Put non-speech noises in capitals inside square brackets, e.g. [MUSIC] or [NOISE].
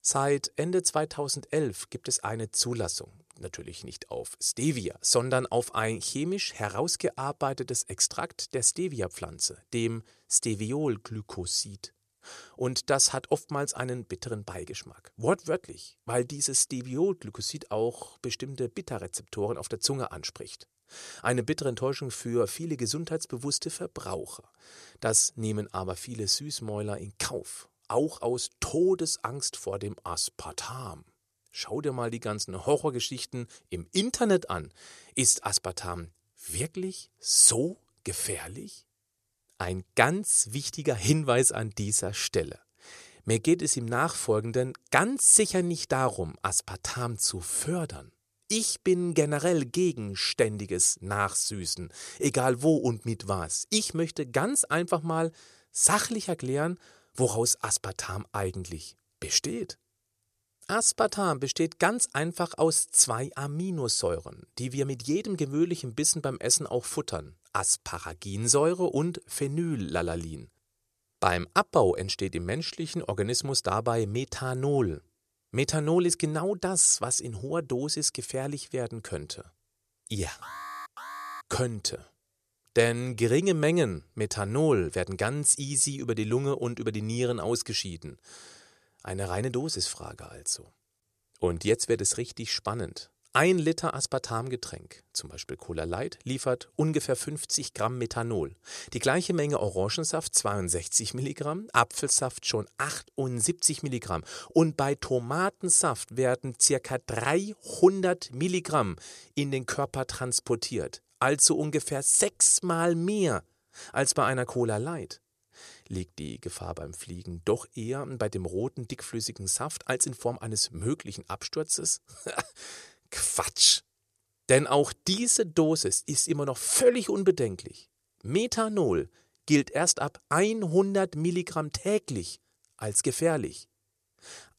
Seit Ende 2011 gibt es eine Zulassung, natürlich nicht auf Stevia, sondern auf ein chemisch herausgearbeitetes Extrakt der Stevia Pflanze, dem Steviolglycosid, und das hat oftmals einen bitteren Beigeschmack. Wortwörtlich, weil dieses Steviolglycosid auch bestimmte Bitterrezeptoren auf der Zunge anspricht. Eine bittere Enttäuschung für viele gesundheitsbewusste Verbraucher. Das nehmen aber viele Süßmäuler in Kauf, auch aus Todesangst vor dem Aspartam. Schau dir mal die ganzen Horrorgeschichten im Internet an. Ist Aspartam wirklich so gefährlich? Ein ganz wichtiger Hinweis an dieser Stelle. Mir geht es im Nachfolgenden ganz sicher nicht darum, Aspartam zu fördern. Ich bin generell gegen ständiges Nachsüßen, egal wo und mit was. Ich möchte ganz einfach mal sachlich erklären, woraus Aspartam eigentlich besteht. Aspartam besteht ganz einfach aus zwei Aminosäuren, die wir mit jedem gewöhnlichen Bissen beim Essen auch futtern: Asparaginsäure und Phenylalalin. Beim Abbau entsteht im menschlichen Organismus dabei Methanol. Methanol ist genau das, was in hoher Dosis gefährlich werden könnte. Ja, könnte. Denn geringe Mengen Methanol werden ganz easy über die Lunge und über die Nieren ausgeschieden. Eine reine Dosisfrage also. Und jetzt wird es richtig spannend. Ein Liter Aspartamgetränk, zum Beispiel Cola Light, liefert ungefähr 50 Gramm Methanol. Die gleiche Menge Orangensaft 62 Milligramm, Apfelsaft schon 78 Milligramm und bei Tomatensaft werden ca. 300 Milligramm in den Körper transportiert. Also ungefähr sechsmal mehr als bei einer Cola Light. Liegt die Gefahr beim Fliegen doch eher bei dem roten, dickflüssigen Saft als in Form eines möglichen Absturzes? [LAUGHS] Quatsch. Denn auch diese Dosis ist immer noch völlig unbedenklich. Methanol gilt erst ab 100 Milligramm täglich als gefährlich.